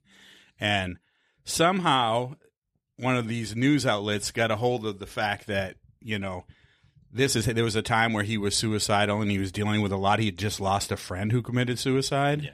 and somehow one of these news outlets got a hold of the fact that you know this is there was a time where he was suicidal and he was dealing with a lot he had just lost a friend who committed suicide